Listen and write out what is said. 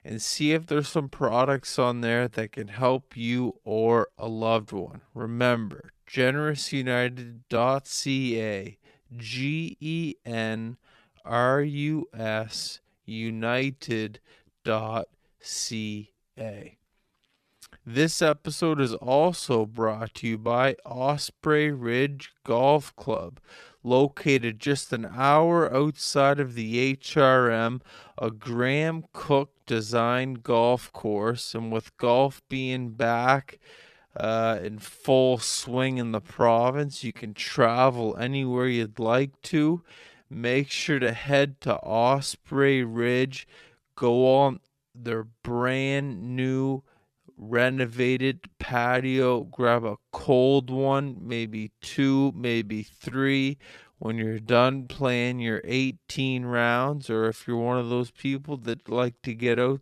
and see if there's some products on there that can help you or a loved one. Remember, generousunited.ca, G E N R U S United.ca. This episode is also brought to you by Osprey Ridge Golf Club, located just an hour outside of the HRM, a Graham Cook designed golf course. And with golf being back uh, in full swing in the province, you can travel anywhere you'd like to. Make sure to head to Osprey Ridge, go on their brand new. Renovated patio, grab a cold one, maybe two, maybe three. When you're done playing your 18 rounds, or if you're one of those people that like to get